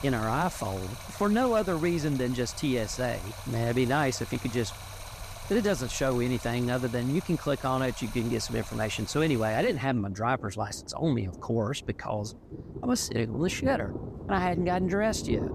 NRI iPhone for no other reason than just TSA. Man, it'd be nice if you could just but it doesn't show anything other than you can click on it, you can get some information. So anyway, I didn't have my driver's license on me, of course, because I was sitting on the shutter and I hadn't gotten dressed